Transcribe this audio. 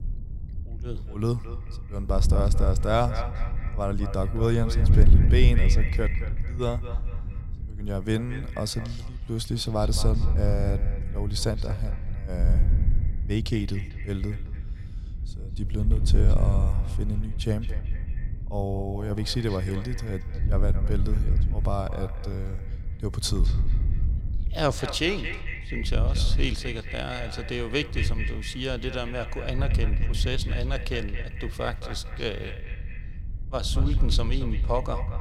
rullet. rullet. Og så blev den bare større og større og større. Så var der lige Doug Williams, han spændte lidt ben, og så kørte den lidt videre. Så begyndte jeg at vinde, og så lige pludselig, så var det sådan, at Peter Ole Sander, han øh, vacated bæltet. Så de blev nødt til at finde en ny champ. Og jeg vil ikke sige, at det var heldigt, at jeg vandt bæltet. Jeg tror bare, at øh, det var på tid. Ja, jo fortjent, synes jeg også helt sikkert. Det er, altså, det er jo vigtigt, som du siger, det der med at kunne anerkende processen, anerkende, at du faktisk øh, var sulten som en i pokker,